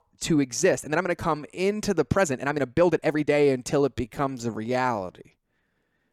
to exist. And then I'm going to come into the present and I'm going to build it every day until it becomes a reality.